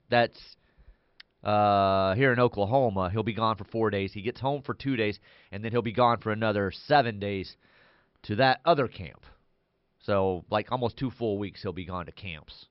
that's. Uh, here in Oklahoma, he'll be gone for four days. He gets home for two days, and then he'll be gone for another seven days to that other camp. So, like almost two full weeks, he'll be gone to camps.